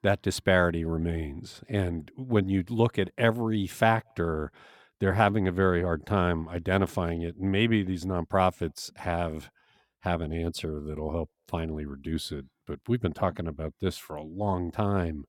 that disparity remains, and when you look at every factor, they're having a very hard time identifying it. Maybe these nonprofits have have an answer that'll help finally reduce it but we've been talking about this for a long time